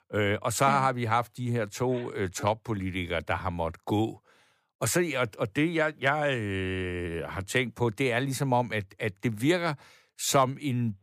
Øh, og så har vi haft de her to øh, toppolitikere, der har måttet gå. Og, så, og det jeg, jeg øh, har tænkt på, det er ligesom om, at, at det virker som en